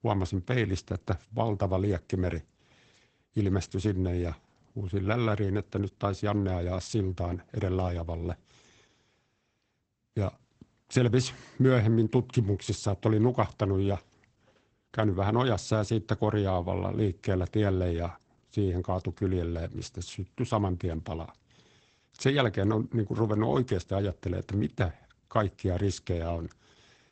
peilistä, että valtava liekkimeri ilmestyi sinne ja huusin lälläriin, että nyt taisi Anne ajaa siltaan edellä ajavalle. Ja selvis myöhemmin tutkimuksissa, että oli nukahtanut ja käynyt vähän ojassa ja siitä korjaavalla liikkeellä tielle ja siihen kaatu kyljelle, mistä syttyi saman tien palaa. Sen jälkeen on niin ruvennut oikeasti ajattelemaan, että mitä kaikkia riskejä on